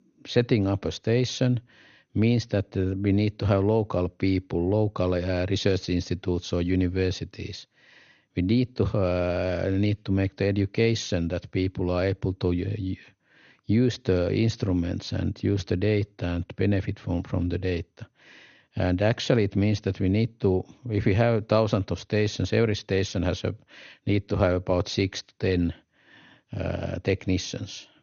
setting up a station means that we need to have local people, local uh, research institutes or universities. We need to uh, need to make the education that people are able to. Uh, Use the instruments and use the data and benefit from from the data. And actually, it means that we need to, if we have thousand of stations, every station has a need to have about six to ten uh, technicians.